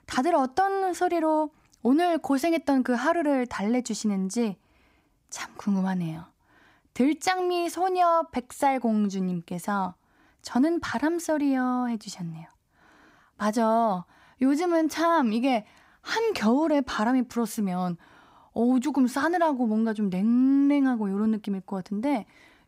다들 어떤 소리로 오늘 고생했던 그 하루를 달래주시는지 참 궁금하네요. 들장미 소녀 백살공주님께서 저는 바람소리여 해주셨네요. 맞아. 요즘은 참 이게 한 겨울에 바람이 불었으면 어 조금 싸늘하고 뭔가 좀 냉랭하고 이런 느낌일 것 같은데